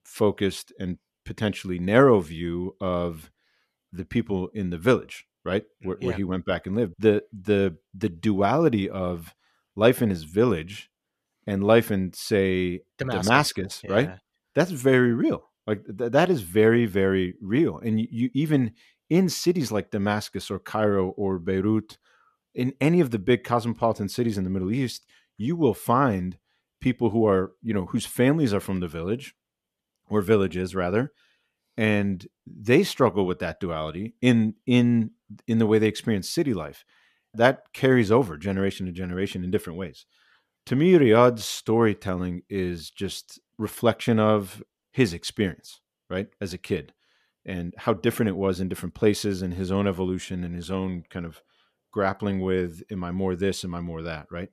focused and potentially narrow view of the people in the village, right, where, yeah. where he went back and lived. the the The duality of life in his village and life in, say, Damascus, Damascus yeah. right? That's very real. Like th- that is very, very real. And you, you even in cities like Damascus or Cairo or Beirut, in any of the big cosmopolitan cities in the Middle East, you will find people who are you know whose families are from the village or villages rather, and they struggle with that duality in in in the way they experience city life. That carries over generation to generation in different ways. To me, Riyadh's storytelling is just reflection of. His experience, right, as a kid, and how different it was in different places, and his own evolution, and his own kind of grappling with: am I more this? Am I more that? Right?